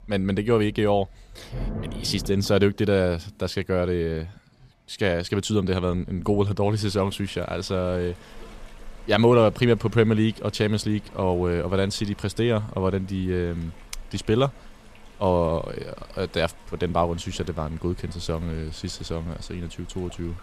Men, men, det gjorde vi ikke i år. Men i sidste ende, så er det jo ikke det, der, der skal gøre det, skal, skal, betyde, om det har været en, god eller dårlig sæson, synes jeg. Altså, jeg måler primært på Premier League og Champions League, og, og hvordan City præsterer, og hvordan de, de spiller. Og, og der, på den baggrund synes jeg, det var en godkendt sæson sidste sæson, altså 21-22.